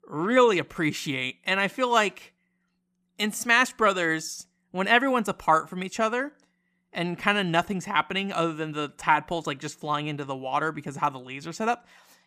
really appreciate. And I feel like in Smash Brothers, when everyone's apart from each other, and kind of nothing's happening other than the tadpoles like just flying into the water because of how the leaves are set up,